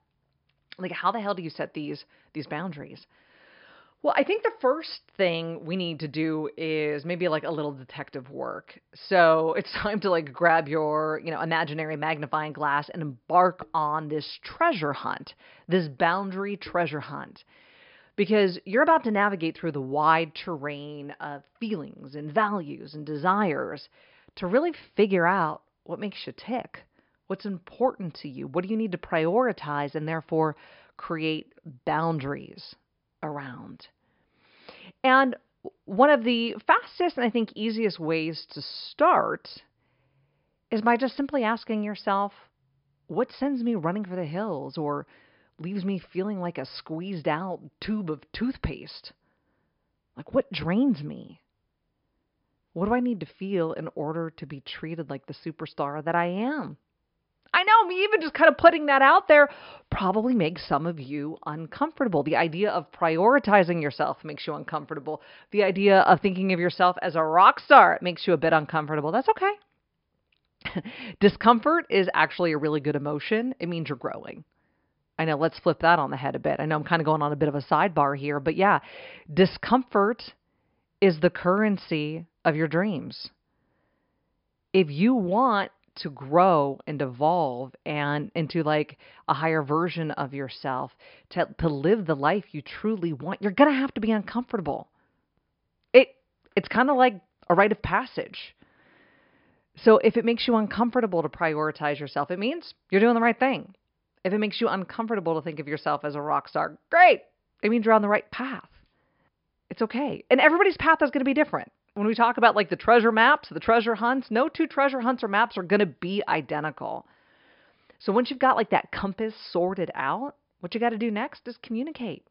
like how the hell do you set these these boundaries well, I think the first thing we need to do is maybe like a little detective work. So, it's time to like grab your, you know, imaginary magnifying glass and embark on this treasure hunt, this boundary treasure hunt. Because you're about to navigate through the wide terrain of feelings and values and desires to really figure out what makes you tick, what's important to you, what do you need to prioritize and therefore create boundaries. Around. And one of the fastest and I think easiest ways to start is by just simply asking yourself what sends me running for the hills or leaves me feeling like a squeezed out tube of toothpaste? Like what drains me? What do I need to feel in order to be treated like the superstar that I am? I know me even just kind of putting that out there probably makes some of you uncomfortable. The idea of prioritizing yourself makes you uncomfortable. The idea of thinking of yourself as a rock star makes you a bit uncomfortable. That's okay. discomfort is actually a really good emotion. It means you're growing. I know let's flip that on the head a bit. I know I'm kind of going on a bit of a sidebar here, but yeah, discomfort is the currency of your dreams. If you want to grow and evolve and into like a higher version of yourself to, to live the life you truly want, you're gonna have to be uncomfortable. It, it's kind of like a rite of passage. So, if it makes you uncomfortable to prioritize yourself, it means you're doing the right thing. If it makes you uncomfortable to think of yourself as a rock star, great. It means you're on the right path. It's okay. And everybody's path is gonna be different. When we talk about like the treasure maps, the treasure hunts, no two treasure hunts or maps are gonna be identical. So, once you've got like that compass sorted out, what you gotta do next is communicate.